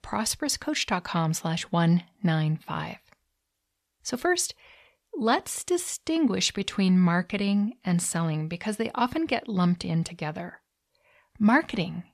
prosperouscoach.com slash 195. So first, let's distinguish between marketing and selling because they often get lumped in together. Marketing